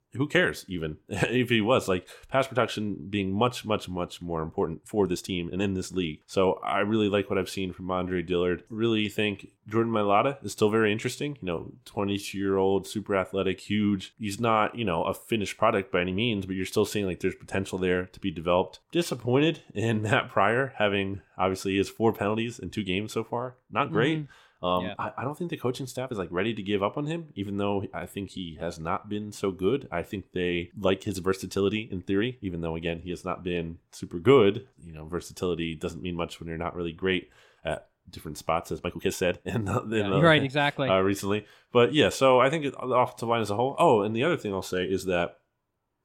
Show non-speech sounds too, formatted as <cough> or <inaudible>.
who cares even <laughs> if he was like pass protection being much much much more important for this team and in this league so i really like what i've seen from andre dillard really think jordan mailata is still very interesting you know 22 year old super athletic huge he's not you know a finished product by any means but you're still seeing like there's potential there to be developed disappointed in that prior having obviously his four penalties in two games so far not great mm-hmm. Um, yeah. I, I don't think the coaching staff is like ready to give up on him, even though I think he has not been so good. I think they like his versatility in theory, even though again he has not been super good. You know, versatility doesn't mean much when you're not really great at different spots, as Michael Kiss said, and uh, yeah, know, you're right, exactly uh, recently. But yeah, so I think off the to line as a whole. Oh, and the other thing I'll say is that